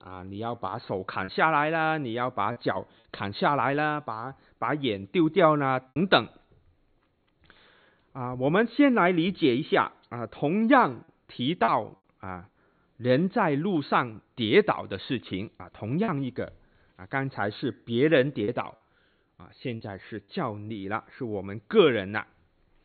啊，你要把手砍下来啦，你要把脚砍下来啦，把把眼丢掉啦，等等。啊，我们先来理解一下啊，同样提到啊，人在路上跌倒的事情啊，同样一个啊，刚才是别人跌倒啊，现在是叫你了，是我们个人了